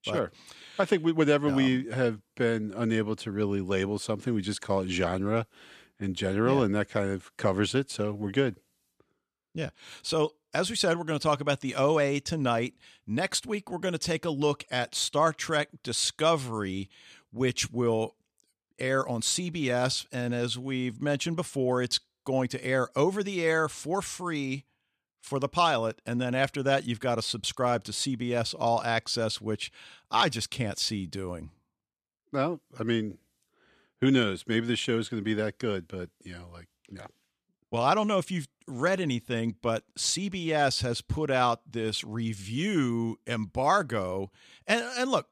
But, sure. I think we, whenever um, we have been unable to really label something, we just call it genre in general, yeah. and that kind of covers it, so we're good. Yeah. So, as we said, we're going to talk about the OA tonight. Next week, we're going to take a look at Star Trek Discovery, which will air on CBS. And as we've mentioned before, it's going to air over the air for free for the pilot. And then after that, you've got to subscribe to CBS All Access, which I just can't see doing. Well, I mean, who knows? Maybe the show is going to be that good, but, you know, like, yeah. Well, I don't know if you've. Read anything, but CBS has put out this review embargo. And, and look,